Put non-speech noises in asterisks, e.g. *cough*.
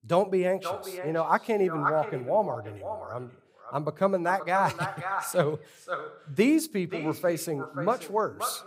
Don't be anxious." You know, I can't even walk in Walmart anymore. I'm I'm becoming that guy. *laughs* so these people were facing much worse